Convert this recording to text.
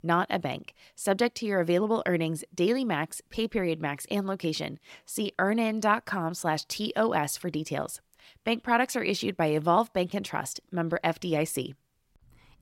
not a bank subject to your available earnings daily max pay period max and location see earnin.com tos for details bank products are issued by evolve bank and trust member fdic